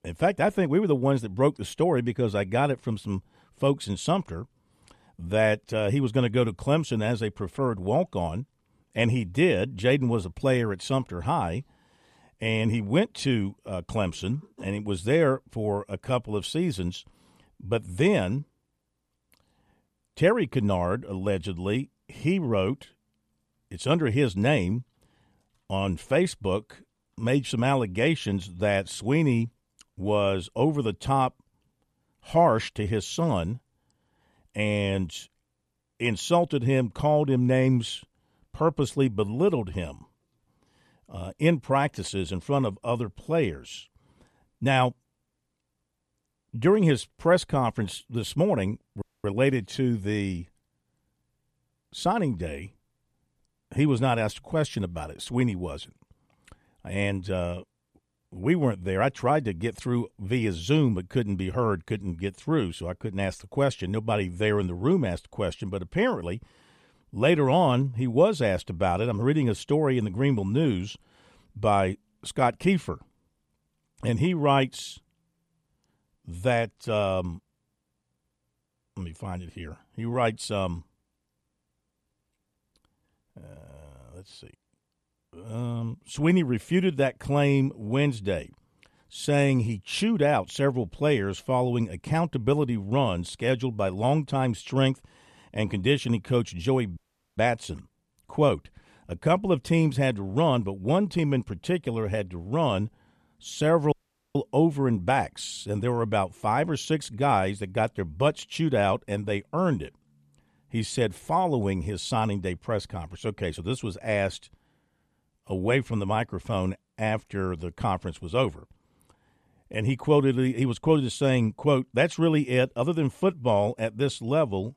in fact, i think we were the ones that broke the story because i got it from some folks in sumter that uh, he was going to go to clemson as a preferred walk-on. and he did. jaden was a player at sumter high. and he went to uh, clemson. and he was there for a couple of seasons. but then terry kennard, allegedly, he wrote, it's under his name on facebook, made some allegations that sweeney, was over the top harsh to his son and insulted him, called him names, purposely belittled him uh, in practices in front of other players. Now, during his press conference this morning related to the signing day, he was not asked a question about it. Sweeney wasn't. And, uh, we weren't there. I tried to get through via Zoom, but couldn't be heard, couldn't get through, so I couldn't ask the question. Nobody there in the room asked the question, but apparently later on he was asked about it. I'm reading a story in the Greenville News by Scott Kiefer, and he writes that, um, let me find it here. He writes, um, uh, let's see. Um Sweeney refuted that claim Wednesday, saying he chewed out several players following accountability runs scheduled by longtime strength and conditioning coach Joey Batson. Quote, a couple of teams had to run, but one team in particular had to run several over and backs and there were about five or six guys that got their butts chewed out and they earned it, he said following his signing day press conference. Okay, so this was asked away from the microphone after the conference was over. And he quoted he was quoted as saying, quote, that's really it other than football at this level